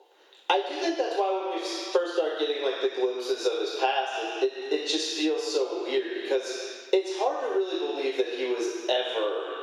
I do think that's why when we first start getting like the glimpses of his past it it it just feels so weird because it's hard to really believe that he was ever